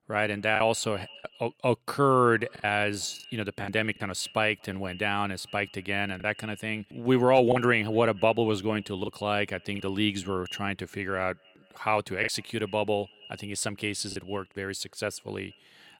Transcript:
right, and that also occurred as, you know, the pandemic kind of spiked and went down and spiked again and that kind of thing. we were all wondering what a bubble was going to look like. i think the leagues were trying to figure out how to execute a bubble. i think in some cases it worked very successfully.